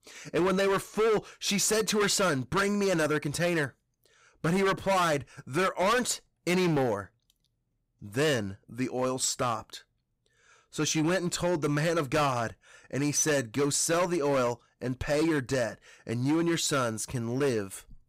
and when they were full she said to her son bring me another container but he replied there aren't any more then the oil stopped so she went and told the man of god and he said go sell the oil and pay your debt and you and your sons can live